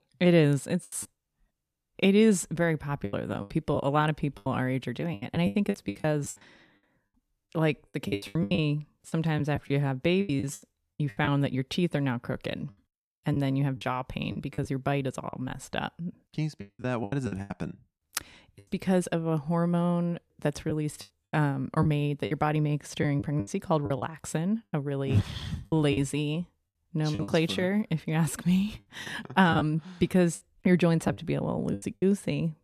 It is. It's it is very popular though people a lot of people our age are doing it, and I think it's because, like the case for me, sometimes after you have babies, you found that your teeth are now crooked, and then you have jaw pain because your bite is all messed up. Can you speak to that? Why does it happen? It's because of a hormone that's released um, or made that your body makes during pregnancy called relaxin, a really lazy nomenclature, if you ask me um, because your joints have to be a little loosey-goosey